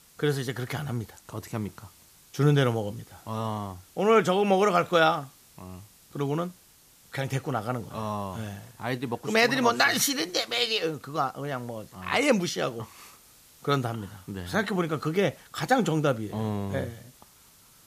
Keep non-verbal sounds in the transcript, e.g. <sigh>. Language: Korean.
그래서 이제 그렇게 안 합니다. 그 어떻게 합니까? 주는 대로 먹읍니다 어. 오늘 저거 먹으러 갈 거야. 어. 그러고는 그냥 데리고 나가는 거예요. 어. 네. 아이들이 먹고 싶데 그럼 애들이 뭐난 싫은데, 매 그거 그냥 뭐 어. 아예 무시하고. <laughs> 그런답니다. 네. 생각해보니까 그게 가장 정답이에요. 어... 네.